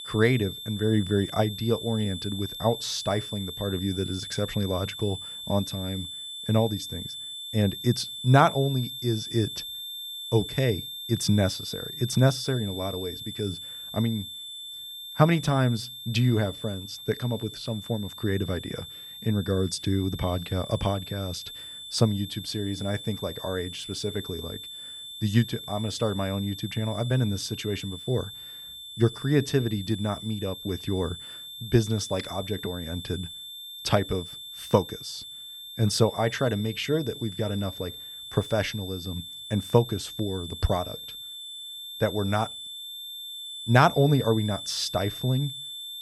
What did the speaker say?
creative and very, very idea-oriented without stifling the part of you that is exceptionally logical on time and all these things. and it's not only is it okay, it's necessary. it's necessary in a lot of ways because, i mean, how many times do you have friends that come up with some form of creative idea in regards to the podcast, a podcast, some youtube series? and i think like our age specifically, like the youtube, i'm going to start my own youtube channel. i've been in this situation before your creativity did not meet up with your business like object oriented type of focus. And so I try to make sure that we've got enough like professionalism and focus for the product that we're not not only are we not stifling